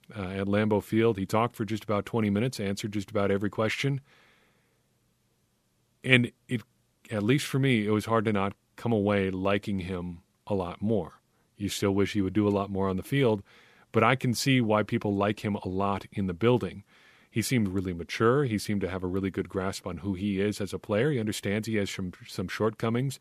uh, at lambeau field he talked for just about 20 minutes answered just about every question and it at least for me it was hard to not come away liking him a lot more you still wish he would do a lot more on the field but i can see why people like him a lot in the building he seemed really mature. He seemed to have a really good grasp on who he is as a player. He understands he has some, some shortcomings.